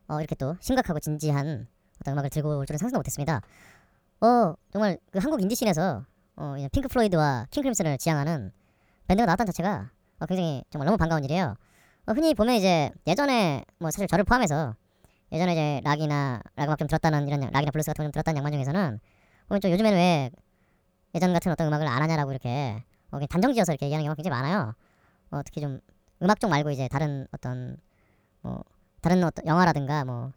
어, 이렇게 또 심각하고 진지한 또 음악을 들고 올 줄은 상상도 못 했습니다. 어, 정말 그 한국 인디 씬에서 어, 이제 핑크 플로이드와 킹 크림슨을 지향하는 밴드가 나왔다는 자체가 어, 굉장히 정말 너무 반가운 일이에요. 어, 흔히 보면 이제 예전에 뭐 사실 저를 포함해서 예전에 이제 락이나 락 음악 좀 들었다는 이런 락이나 블루스 같은 걸좀 들었다는 양반 중에서는 보면 좀 요즘에는 왜 예전 같은 어떤 음악을 안 하냐라고 이렇게 어 그냥 단정 지어서 이렇게 얘기하는 경우가 굉장히 많아요. 어 특히 좀 음악 쪽 말고 이제 다른 어떤 뭐 다른 어떤 영화라든가 뭐